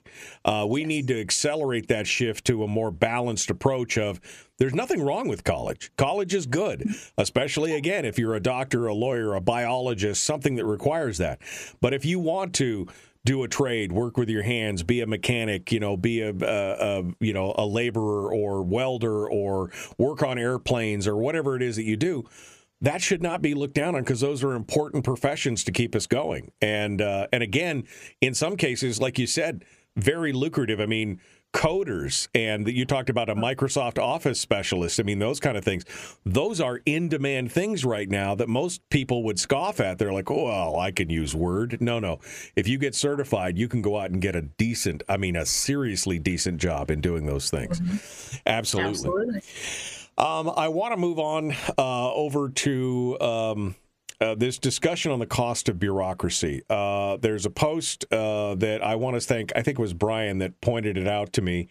Uh, we yes. need to accelerate that shift to a more balanced approach of there's nothing wrong with college. College is good, especially again, if you're a doctor, a lawyer, a biologist, something that requires that. But if you want to do a trade, work with your hands, be a mechanic, you know, be a a, a you know, a laborer or welder or work on airplanes or whatever it is that you do, that should not be looked down on because those are important professions to keep us going. and uh, and again, in some cases, like you said, very lucrative. I mean, coders and you talked about a microsoft office specialist i mean those kind of things those are in demand things right now that most people would scoff at they're like oh, well i can use word no no if you get certified you can go out and get a decent i mean a seriously decent job in doing those things mm-hmm. absolutely. absolutely um i want to move on uh over to um uh, this discussion on the cost of bureaucracy. Uh, there's a post uh, that I want to thank. I think it was Brian that pointed it out to me.